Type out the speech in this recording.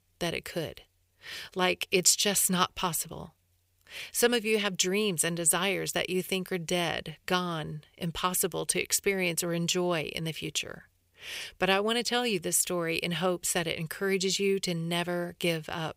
that it could. Like it's just not possible. Some of you have dreams and desires that you think are dead, gone, impossible to experience or enjoy in the future. But I want to tell you this story in hopes that it encourages you to never give